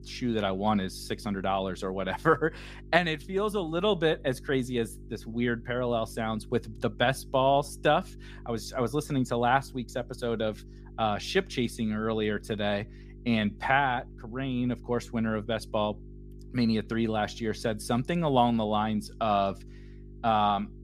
shoe that i want is $600 or whatever and it feels a little bit as crazy as this weird parallel sounds with the best ball stuff i was i was listening to last week's episode of uh ship chasing earlier today and pat karain of course winner of best ball mania three last year said something along the lines of um,